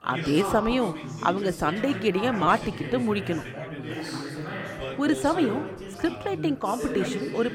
அதே சமயம் அவங்க சண்டைக்கு மாட்டிக்கிட்டு மாற்றிக்கிட்டு முடிக்கணும் ஒரு சமயம் ஸ்கிரிப்ட் ரைட்டிங் காம்படிஷன் ஒரு